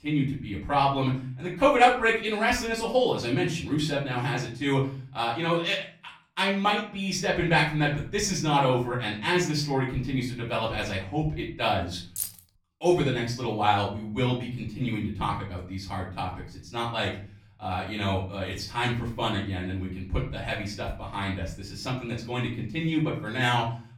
to be a problem and the covid outbreak in wrestling as a whole as i mentioned rusev now has it too uh, you know i might be stepping back from that but this is not over and as this story continues to develop as i hope it does over the next little while, we will be continuing to talk about these hard topics. It's not like, uh, you know, uh, it's time for fun again and we can put the heavy stuff behind us. This is something that's going to continue, but for now,